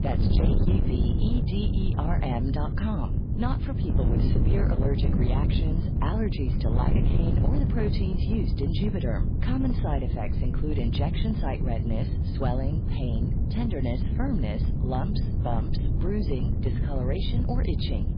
That's J U V E D E R M.com. Not for people with severe allergic reactions, allergies to lidocaine, or the proteins used in juvederm. Common side effects include injection site redness, swelling, pain, tenderness, firmness, lumps, bumps, bruising, discoloration, or itching.